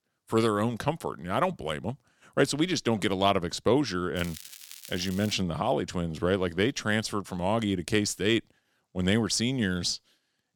for their own comfort and i don't blame them right so we just don't get a lot of exposure and as you mentioned the holly twins right like they transferred from augie to k-state when they were seniors